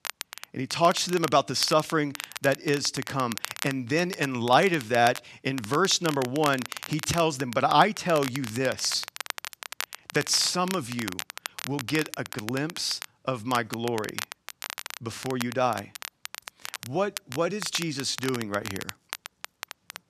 And he talks to them about the suffering that is to come. And then, in light of that, in verse number one, he tells them, But I tell you this that some of you will get a glimpse of my glory before you die. What, what is Jesus doing right here?